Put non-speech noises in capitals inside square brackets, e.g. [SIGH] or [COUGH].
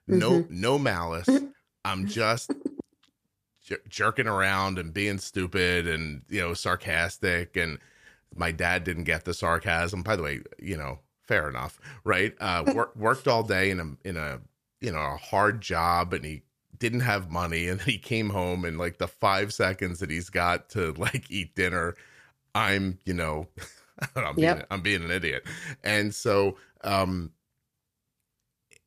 No mm-hmm. no malice. [LAUGHS] I'm just jer- jerking around and being stupid and you know sarcastic and my dad didn't get the sarcasm. By the way, you know, fair enough, right? Uh wor- worked all day in a in a you know, a hard job and he didn't have money and he came home and like the five seconds that he's got to like eat dinner, I'm, you know, I'm, yep. being, I'm being an idiot. And so, um,